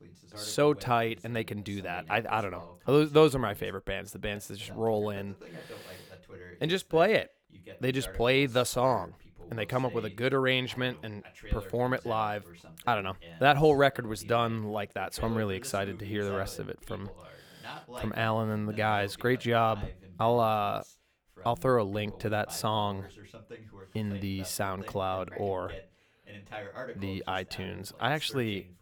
so tight and they can do that. I I don't know. Those are my favorite bands. The bands that just roll in and just play it. They just play the song and they come up with a good arrangement and perform it live i don't know that whole record was done like that so i'm really excited to hear the rest of it from from alan and the guys great job i'll uh i'll throw a link to that song in the soundcloud or the itunes i actually